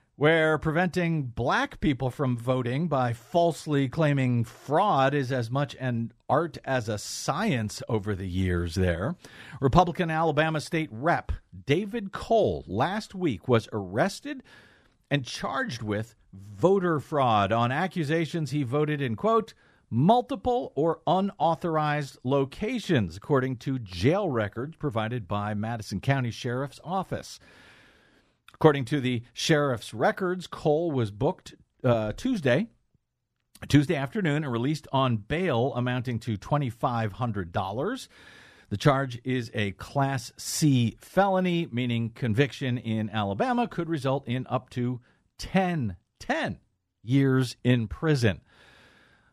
Where preventing black people from voting by falsely claiming fraud is as much an art as a science over the years, there. Republican Alabama State Rep David Cole last week was arrested and charged with voter fraud on accusations he voted in, quote, multiple or unauthorized locations, according to jail records provided by Madison County Sheriff's Office. According to the sheriff's records, Cole was booked uh, Tuesday, Tuesday afternoon, and released on bail amounting to twenty five hundred dollars. The charge is a Class C felony, meaning conviction in Alabama could result in up to ten ten years in prison.